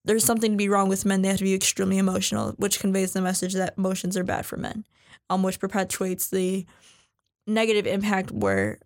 there's something to be wrong with men, they have to be extremely emotional, which conveys the message that emotions are bad for men, um which perpetuates the negative impact where